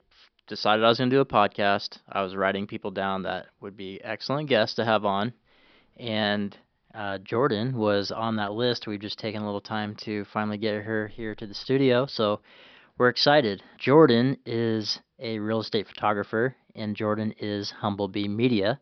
decided I was going to do a podcast, I was writing people down that would be excellent guests to have on. And uh, Jordan was on that list. We've just taken a little time to finally get her here to the studio, so we're excited. Jordan is a real estate photographer, and Jordan is Humblebee Media,